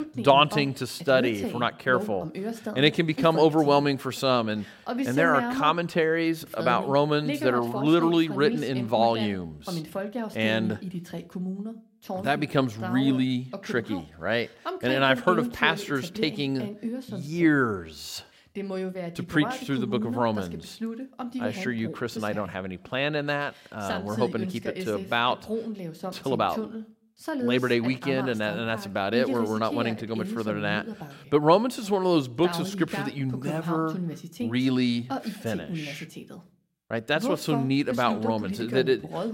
daunting to study if we're not careful. And it can become overwhelming for some. And and there are commentaries about Romans that are literally written in volumes. And that becomes really tricky, right? And and I've heard of pastors taking years to preach through the book of Romans i assure you chris and i don't have any plan in that uh, we're hoping to keep it to about till about labor day weekend and, that, and that's about it we're, we're not wanting to go much further than that but romans is one of those books of scripture that you never really finish right that's what's so neat about romans that it,